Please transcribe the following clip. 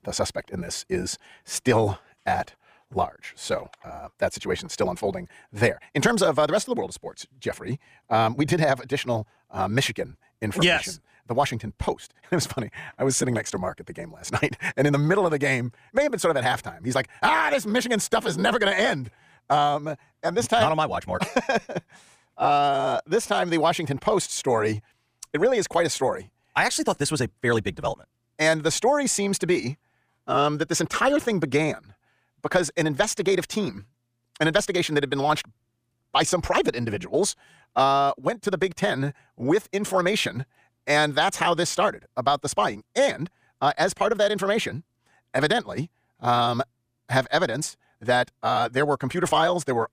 the suspect in this is still at large. So uh, that situation is still unfolding there. In terms of uh, the rest of the world of sports, Jeffrey, um, we did have additional uh, Michigan information. Yes. the Washington Post. It was funny. I was sitting next to Mark at the game last night. And in the middle of the game, may have been sort of at halftime, he's like, ah, this Michigan stuff is never going to end. And this time. Not on my watch, Mark. uh, This time, the Washington Post story, it really is quite a story. I actually thought this was a fairly big development. And the story seems to be. Um, that this entire thing began because an investigative team, an investigation that had been launched by some private individuals, uh, went to the Big Ten with information. And that's how this started about the spying. And uh, as part of that information, evidently, um, have evidence. That uh, there were computer files, there were